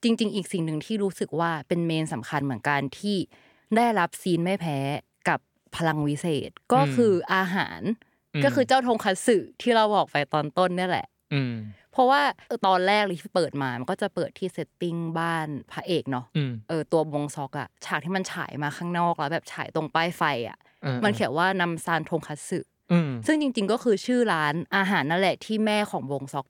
จริงๆอีกสิ่งหนึ่งที่รู้สึกว่าเป็นเมนสําคัญเหมือนกันที่ได้รับซีนไม่แพ้กับพลังวิเศษก็คืออาหารก็คือเจ้าธงคันสึที่เราบอกไปตอนต้นนี่แหละอืเพราะว่าตอนแรกเลยที่เปิดมามันก็จะเปิดที่เซตติ้งบ้านพระเอกเนาะเออตัวบงซอกอะฉากที่มันฉายมาข้างนอกแล้วแบบฉายตรงป้ายไฟอ่ะมันเขียนว่านำซานทงคัตสึซึ่งจริงๆก็คือชื่อร้านอาหารนั่นแหละที่แม่ของวงซอก